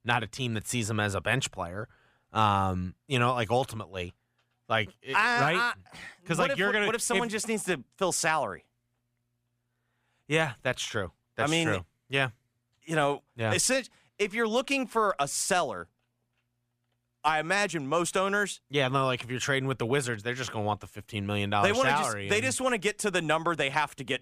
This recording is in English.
not a team that sees him as a bench player. Um, you know, like ultimately, like it, uh, right? Cause like if, you're going what if someone if, just needs to fill salary yeah that's true that's i mean true. yeah you know yeah. Essentially, if you're looking for a seller i imagine most owners yeah no, like if you're trading with the wizards they're just gonna want the $15 million they salary wanna just, they and, just want to get to the number they have to